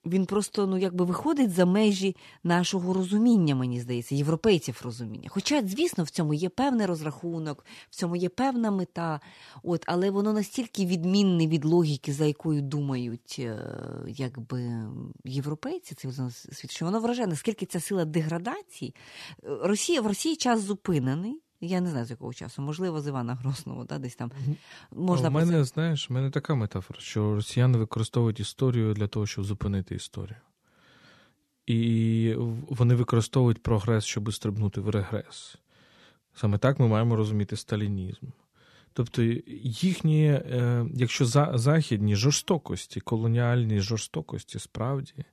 Він просто ну якби виходить за межі нашого розуміння, мені здається, європейців розуміння. Хоча, звісно, в цьому є певний розрахунок, в цьому є певна мета, от але воно настільки відмінне від логіки, за якою думають якби європейці, це відносно, що воно вражає. Наскільки ця сила деградації? Росія в Росії час зупинений. Я не знаю, з якого часу. Можливо, З Івана Грозного да, десь там можна У мене, знаєш, в мене така метафора, що росіяни використовують історію для того, щоб зупинити історію. І вони використовують прогрес, щоб стрибнути в регрес. Саме так ми маємо розуміти сталінізм. Тобто, їхні, якщо західні жорстокості, колоніальні жорстокості, справді,